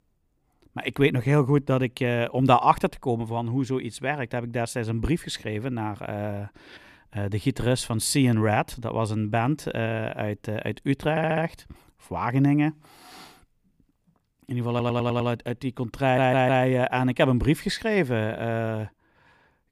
maar ik weet nog heel goed dat ik uh, om daarachter te komen van hoe zoiets werkt, heb ik destijds een brief geschreven naar uh, uh, de gitarist van C Red, dat was een band uh, uit, uh, uit Utrecht of Wageningen. In ieder geval uit, uit die contrejijn. En ik heb een brief geschreven. Uh,